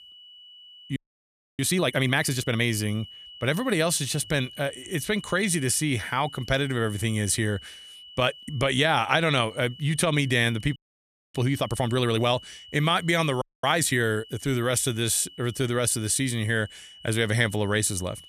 you see, like, I mean, Max has just been amazing but everybody else has just been uh, it's been crazy to see how competitive everything is here but but yeah i don't know uh, you tell me dan the people who you thought performed really really well it might be on the rise here through the rest of this or through the rest of the season here as we have a handful of races left